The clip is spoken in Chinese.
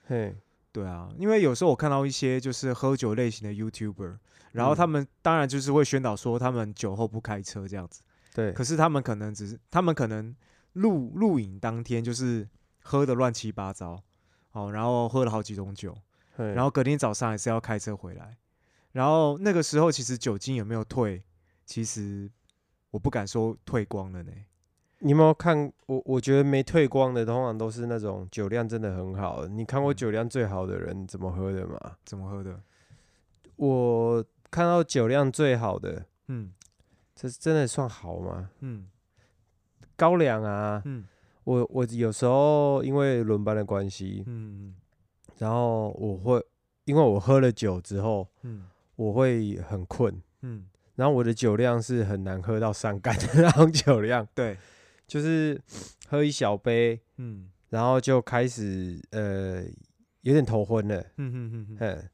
对啊，因为有时候我看到一些就是喝酒类型的 YouTuber，然后他们当然就是会宣导说他们酒后不开车这样子。嗯、对，可是他们可能只是，他们可能录录影当天就是喝的乱七八糟，哦，然后喝了好几种酒，然后隔天早上还是要开车回来，然后那个时候其实酒精有没有退，其实我不敢说退光了呢。你有没有看我？我觉得没退光的，通常都是那种酒量真的很好。你看过酒量最好的人怎么喝的吗？怎么喝的？我看到酒量最好的，嗯，这是真的算好吗？嗯，高粱啊，嗯，我我有时候因为轮班的关系，嗯,嗯然后我会因为我喝了酒之后，嗯，我会很困，嗯，然后我的酒量是很难喝到伤感的那种酒量，对。就是喝一小杯，嗯，然后就开始呃，有点头昏了，嗯,嗯,